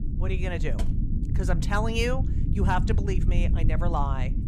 what are you going to do? Because I'm telling you, you have to believe me. I never lie.